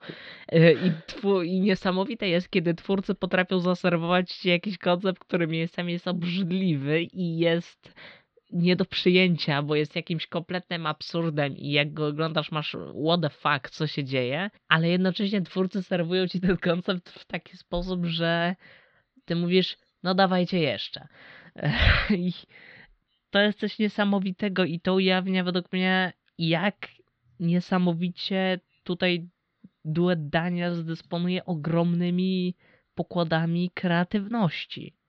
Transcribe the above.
I, tw- i niesamowite jest, kiedy twórcy potrafią zaserwować ci jakiś koncept, który miejscami jest obrzydliwy i jest nie do przyjęcia, bo jest jakimś kompletnym absurdem, i jak go oglądasz, masz what the fuck, co się dzieje, ale jednocześnie twórcy serwują ci ten koncept w taki sposób, że ty mówisz: no dawajcie jeszcze. To jest coś niesamowitego, i to ujawnia według mnie, jak niesamowicie tutaj Duet z dysponuje ogromnymi pokładami kreatywności.